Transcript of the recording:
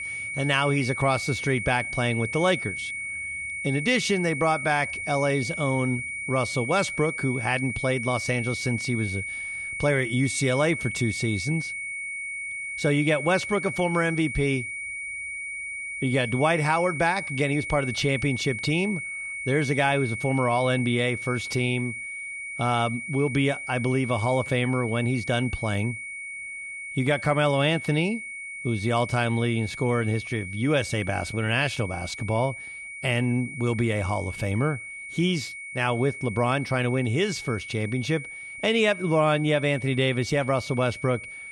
And now he's across the street back playing with the Lakers. In addition, they brought back LA's own. Russell Westbrook, who hadn't played Los Angeles since he was a player at UCLA for two seasons, so you get Westbrook, a former MVP. You got Dwight Howard back again; he was part of the championship team. There's a guy who's a former All NBA first team, um, will be, I believe, a Hall of Famer when he's done playing. You got Carmelo Anthony, who's the all-time leading scorer in the history of USA basketball, international basketball, and will be a Hall of Famer. He's now, with LeBron trying to win his first championship, and you have LeBron, you have Anthony Davis, you have Russell Westbrook,